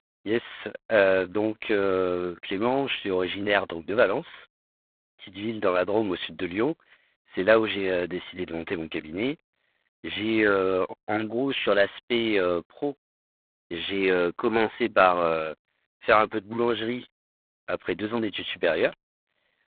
Yes, euh, donc euh, Clément, je suis originaire donc, de Valence, petite ville dans la Drôme au sud de Lyon. C'est là où j'ai euh, décidé de monter mon cabinet. J'ai, euh, en gros, sur l'aspect euh, pro, j'ai euh, commencé par euh, faire un peu de boulangerie après deux ans d'études supérieures,